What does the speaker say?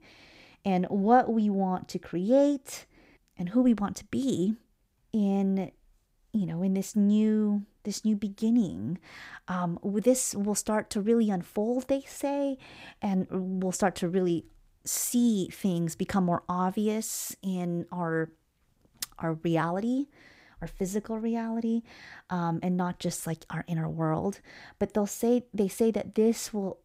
and what we want to create, and who we want to be, in, you know, in this new this new beginning. Um, this will start to really unfold, they say, and we'll start to really see things become more obvious in our. Our reality, our physical reality, um, and not just like our inner world. But they'll say they say that this will